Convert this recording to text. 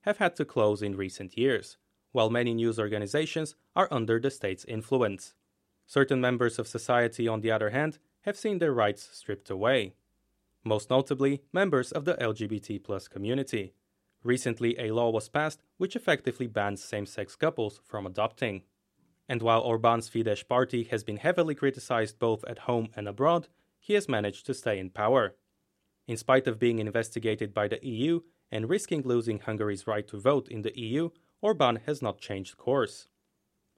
have had to close in recent years, while many news organizations are under the state's influence. Certain members of society, on the other hand, have seen their rights stripped away. Most notably, members of the LGBT community. Recently, a law was passed which effectively bans same sex couples from adopting. And while Orbán's Fidesz party has been heavily criticized both at home and abroad, he has managed to stay in power. In spite of being investigated by the EU, and risking losing Hungary's right to vote in the EU, Orbán has not changed course.